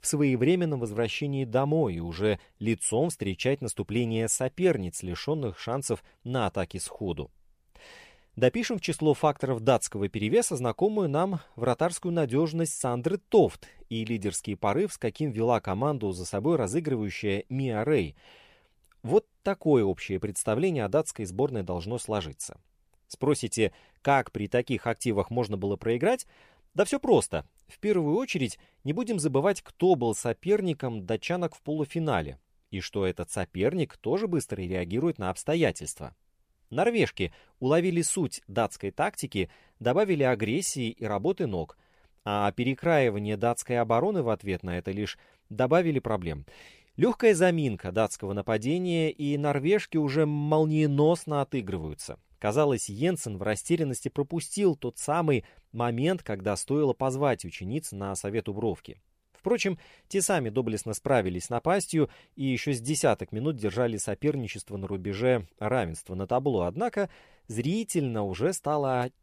в своевременном возвращении домой и уже лицом встречать наступление соперниц, лишенных шансов на атаки сходу. Допишем в число факторов датского перевеса знакомую нам вратарскую надежность Сандры Тофт и лидерский порыв, с каким вела команду за собой разыгрывающая Миа Рей. Вот такое общее представление о датской сборной должно сложиться. Спросите, как при таких активах можно было проиграть? Да все просто. В первую очередь не будем забывать, кто был соперником датчанок в полуфинале. И что этот соперник тоже быстро реагирует на обстоятельства. Норвежки уловили суть датской тактики, добавили агрессии и работы ног. А перекраивание датской обороны в ответ на это лишь добавили проблем. Легкая заминка датского нападения, и норвежки уже молниеносно отыгрываются. Казалось, Йенсен в растерянности пропустил тот самый момент, когда стоило позвать учениц на совет убровки. Впрочем, те сами доблестно справились с напастью и еще с десяток минут держали соперничество на рубеже равенства на табло. Однако зрительно уже стало